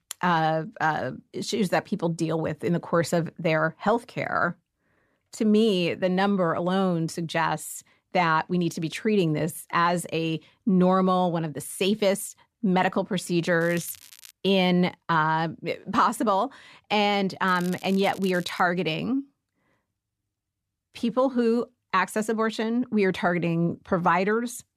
uh, uh, issues that people deal with in the course of their health care to me the number alone suggests that we need to be treating this as a normal one of the safest medical procedures in uh, possible And um, and yet we are targeting people who access abortion we are targeting providers